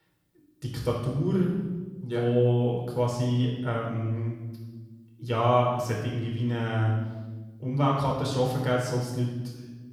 Diktatur. Ja. wo quasi ähm, ja seit irgendwie wie eine Umweltkatastrophe geht so dass die